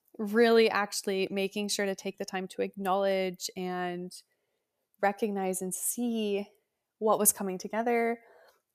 really actually making sure to take the time to acknowledge and recognize and see what was coming together